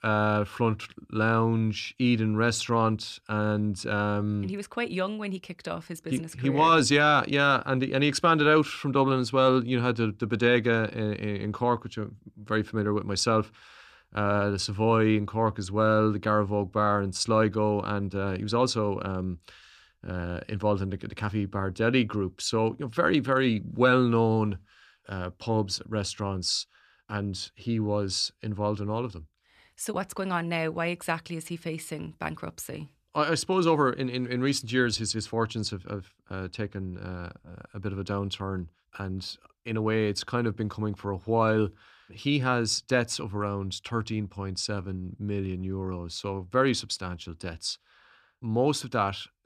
uh, Front Lounge, Eden Restaurant. And, um, and he was quite young when he kicked off his business he, career. He was, yeah, yeah. And he, and he expanded out from Dublin as well. You know, had the, the bodega in, in Cork, which I'm very familiar with myself. Uh, the Savoy in Cork as well, the Garavogue Bar in Sligo, and uh, he was also um, uh, involved in the, the Cafe Bar Deli Group. So, you know, very, very well known uh, pubs, restaurants, and he was involved in all of them. So, what's going on now? Why exactly is he facing bankruptcy? I suppose over in, in, in recent years, his, his fortunes have, have uh, taken uh, a bit of a downturn. And in a way, it's kind of been coming for a while. He has debts of around 13.7 million euros, so very substantial debts. Most of that